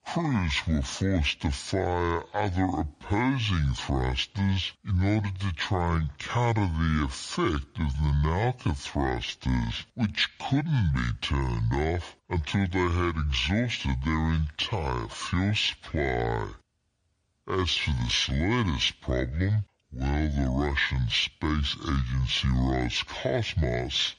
Crews were forced to fire other opposing thrusters in order to try and counter the effect of the Nauka thrusters, which couldn't be turned off until they had exhausted their entire fuel supply. As for this latest problem, well, the Russian space agency Roscosmos